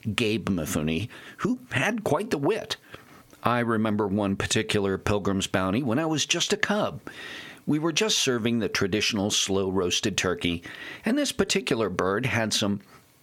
Gabe Mafuni, who had quite the wit. I remember one particular Pilgrim's Bounty when I was just a cub. We were just serving the traditional slow roasted turkey, and this particular bird had some